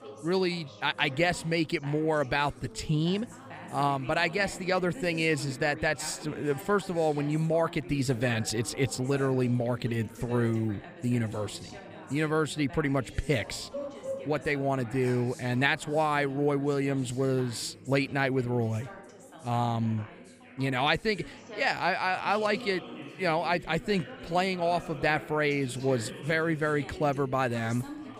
really I, I guess make it more about the team. Um, but I guess the other thing is, is that that's first of all when you market these events, it's it's literally marketed through the university. The university pretty much picks what they want to do, and that's why Roy Williams was late night with Roy. Um, you know, I think yeah, I, I, I like it. You know, I I think playing off of that phrase was very very clever by them,